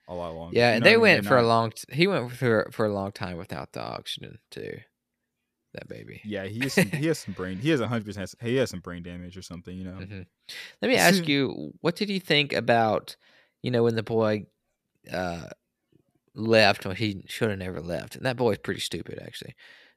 a lot longer. Yeah, and no, they I mean, went for not- a long. T- he went for for a long time without the oxygen too. That baby. Yeah, he has some, he has some brain. He has hundred percent. He has some brain damage or something. You know. Mm-hmm. Let me ask you, what did you think about? You know, when the boy, uh, left when he should have never left, and that boy's pretty stupid actually.